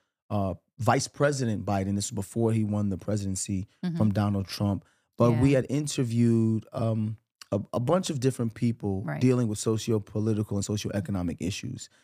uh, Vice President Biden. This was before he won the presidency mm-hmm. from Donald Trump. But yeah. we had interviewed. Um, a bunch of different people right. dealing with socio-political and socio-economic mm-hmm. issues